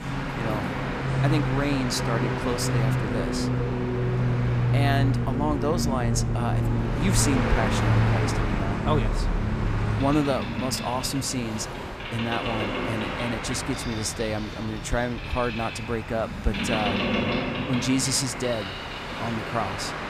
you know, I think rain started closely after this. And along those lines, uh, have you've seen the Passion of the Christ? Have you not? Oh yes. One of the most awesome scenes in that one, and and it just gets me this day. I'm I'm going to try hard not to break up, but uh, when Jesus is dead on the cross,